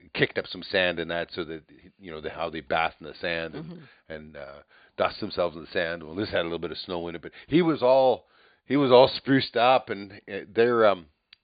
uh, kicked up some sand and that so that you know how they bath in the sand mm-hmm. and, and uh, dust themselves in the sand well this had a little bit of snow in it but he was all he was all spruced up and their um,